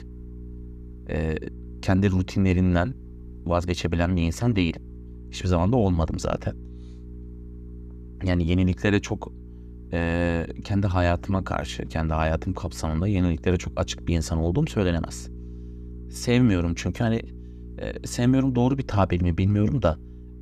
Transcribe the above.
e, kendi rutinlerinden vazgeçebilen bir insan değilim. hiçbir zaman da olmadım zaten yani yeniliklere çok ee, kendi hayatıma karşı, kendi hayatım kapsamında yeniliklere çok açık bir insan olduğum söylenemez. Sevmiyorum çünkü hani e, sevmiyorum doğru bir tabir mi bilmiyorum da